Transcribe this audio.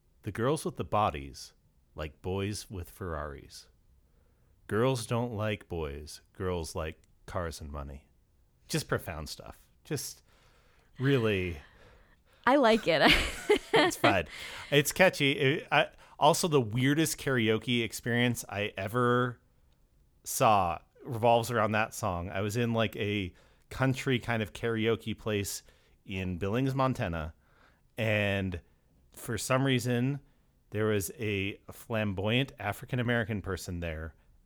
the girls with the bodies like boys with ferraris girls don't like boys girls like cars and money just profound stuff just really i like it it's fun it's catchy it, I, also the weirdest karaoke experience i ever saw revolves around that song i was in like a country kind of karaoke place in billings montana and for some reason there was a flamboyant african-american person there